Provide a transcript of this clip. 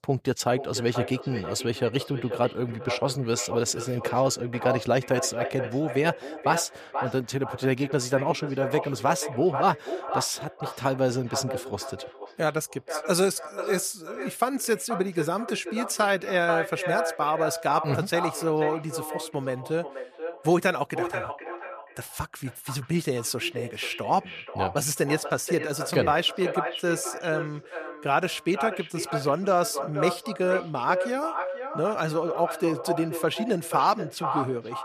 dir zeigt, aus welcher Gegend, aus welcher Richtung du gerade irgendwie beschossen wirst, aber das ist in dem Chaos irgendwie gar nicht leichter, jetzt zu erkennen, wo, wer, was. Und dann teleportiert der Gegner sich dann auch schon wieder weg und das, was, wo, war, das hat mich teilweise ein bisschen gefrustet. Ja, das gibt's. Also es, es, ich fand es jetzt über die gesamte Spielzeit eher verschmerzbar, aber es gab mhm. tatsächlich so diese Frustmomente, wo ich dann auch gedacht habe, The fuck, wie, wieso bin ich denn jetzt so schnell gestorben? Ja. Was ist denn jetzt passiert? Also zum genau. Beispiel gibt es, ähm, gerade später, gibt es besonders mächtige Magier, ne? also auch de- zu den verschiedenen Farben zugehörig.